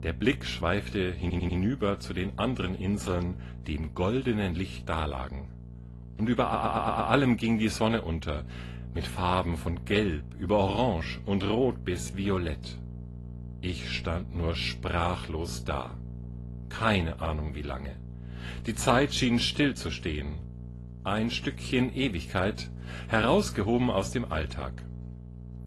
Der Blick schweifte hinüber zu den anderen Inseln, die im goldenen Licht dalagen. Und über allem ging die Sonne unter, mit Farben von gelb über orange und rot bis violett. Ich stand nur sprachlos da. Keine Ahnung wie lange. Die Zeit schien stillzustehen. Ein Stückchen Ewigkeit, herausgehoben aus dem Alltag.